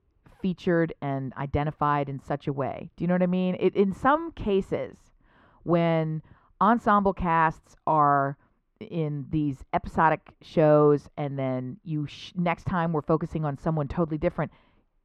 featured and identified in such a way. Do you know what I mean? It, in some cases, When ensemble casts are in these episodic shows, and then you next time we're focusing on someone totally different,